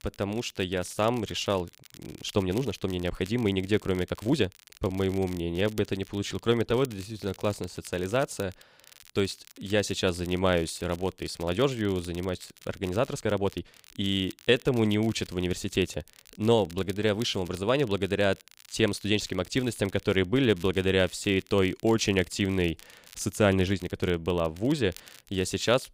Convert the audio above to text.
потому что я сам решал, что мне нужно, что мне необходимо, и нигде, кроме как в ВУЗе, по моему мнению, я бы это не получил. Кроме того, это действительно классная социализация. То есть я сейчас занимаюсь работой с молодежью, занимаюсь организаторской работой, и этому не учат в университете. Но благодаря высшему образованию, благодаря тем студенческим активностям, которые были, благодаря всей той очень активной... Социальной жизни, которая была в ВУЗе, я сейчас,